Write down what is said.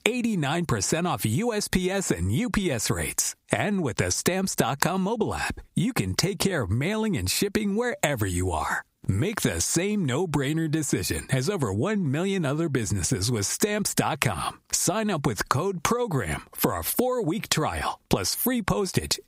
89% off USPS and UPS rates. And with the Stamps.com mobile app, you can take care of mailing and shipping wherever you are. Make the same no brainer decision as over 1 million other businesses with Stamps.com. Sign up with Code PROGRAM for a four week trial, plus free postage